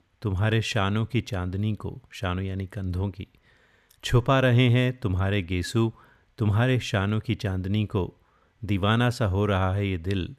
तुम्हारे शानों की चांदनी को शानों यानी कंधों की छुपा रहे हैं तुम्हारे गेसु तुम्हारे शानों की चांदनी को दीवाना सा हो रहा है ये दिल